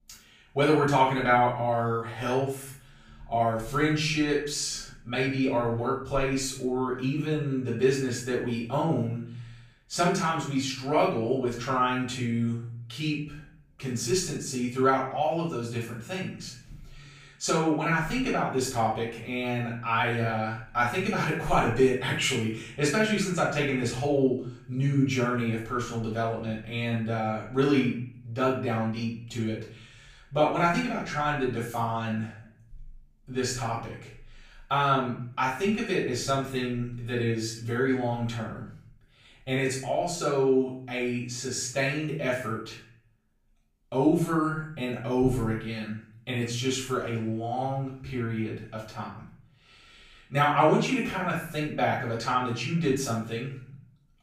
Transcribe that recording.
Whether we're talking about our health, our friendships, maybe our workplace, or even the business that we own, sometimes we struggle with trying to keep consistency throughout all of those different things. So when I think about this topic, and I uh, I think about it quite a bit actually, especially since I've taken this whole new journey of personal development and uh, really dug down deep to it. But when I think about trying to define this topic, um, I think of it as something that is very long term, and it's also a sustained effort over and over again. And it's just for a long period of time. Now, I want you to kind of think back of a time that you did something